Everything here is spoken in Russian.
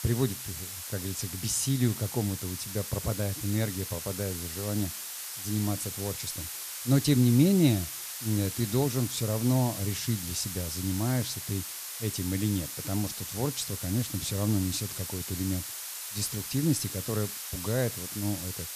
приводит, как говорится, к бессилию какому-то у тебя пропадает энергия, пропадает желание заниматься творчеством. Но тем не менее, ты должен все равно решить для себя, занимаешься ты этим или нет, потому что творчество, конечно, все равно несет какой-то элемент деструктивности, которая пугает вот, ну, это